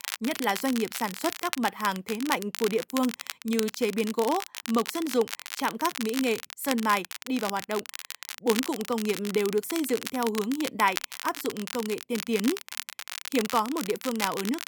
nhất là doanh nghiệp sản xuất các mặt hàng thế mạnh của địa phương như chế biến gỗ, mộc dân dụng, chạm khắc mỹ nghệ, sơn mài đi vào hoạt động, bốn cụm công nghiệp đều được xây dựng theo hướng hiện đại, áp dụng công nghệ tiên tiến. Hiếm có một địa phương nào ở nước